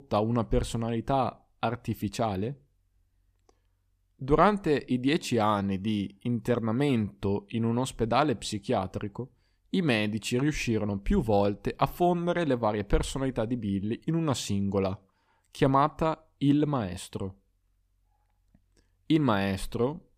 una personalità artificiale? Durante i dieci anni di internamento in un ospedale psichiatrico, i medici riuscirono più volte a fondere le varie personalità di Billy in una singola, chiamata Il Maestro. Il Maestro,